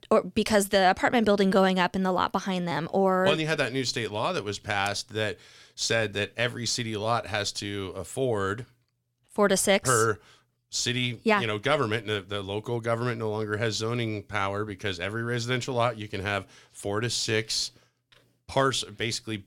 or because the apartment building going up in the lot behind them or when well, you had that new state law that was passed that said that every city lot has to afford 4 to 6 per city yeah. you know government the, the local government no longer has zoning power because every residential lot you can have four to six parts basically